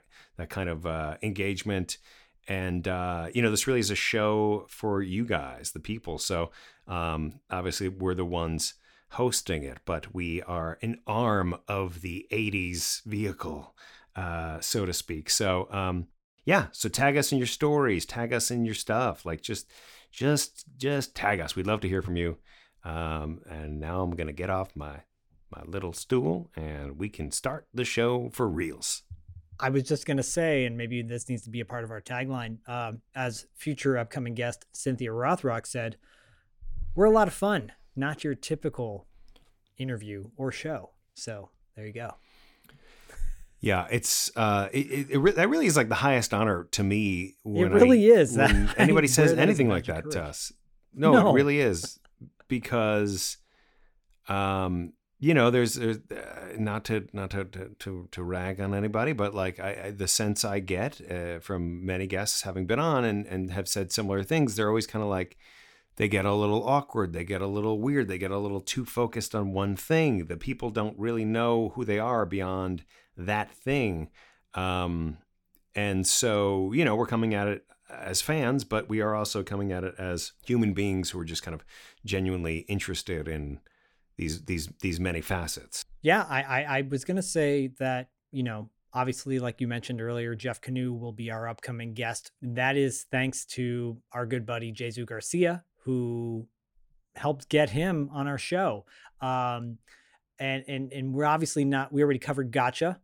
that kind of uh, engagement and uh, you know this really is a show for you guys, the people. So um, obviously we're the ones, hosting it but we are an arm of the 80s vehicle uh, so to speak so um, yeah so tag us in your stories tag us in your stuff like just just just tag us we'd love to hear from you um, and now i'm gonna get off my my little stool and we can start the show for reals i was just gonna say and maybe this needs to be a part of our tagline uh, as future upcoming guest cynthia rothrock said we're a lot of fun not your typical interview or show. So there you go. Yeah, it's uh, it, it, it re- that really is like the highest honor to me. when It really I, is. When anybody I, says anything like that trick. to us, no, no, it really is because, um, you know, there's, there's, uh, not to, not to to, to, to, rag on anybody, but like, I, I the sense I get uh, from many guests having been on and, and have said similar things, they're always kind of like. They get a little awkward. They get a little weird. They get a little too focused on one thing. The people don't really know who they are beyond that thing, um, and so you know we're coming at it as fans, but we are also coming at it as human beings who are just kind of genuinely interested in these these these many facets. Yeah, I I, I was gonna say that you know obviously like you mentioned earlier, Jeff Canoe will be our upcoming guest. That is thanks to our good buddy Jesu Garcia. Who helped get him on our show, um, and and and we're obviously not. We already covered Gotcha,